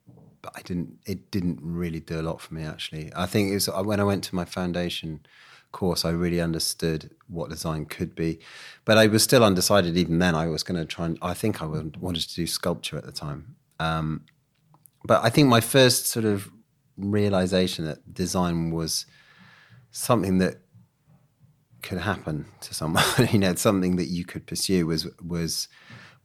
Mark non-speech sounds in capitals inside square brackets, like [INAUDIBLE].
but I didn't. It didn't really do a lot for me, actually. I think it was when I went to my foundation course. I really understood what design could be, but I was still undecided. Even then, I was going to try and. I think I wanted to do sculpture at the time. Um, but I think my first sort of realization that design was something that could happen to someone, [LAUGHS] you know, something that you could pursue was was.